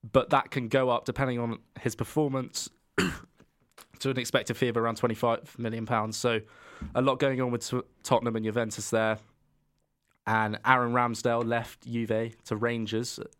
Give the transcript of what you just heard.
but that can go up depending on his performance. to an expected fee of around £25 million. So a lot going on with Tottenham and Juventus there. And Aaron Ramsdale left Juve to Rangers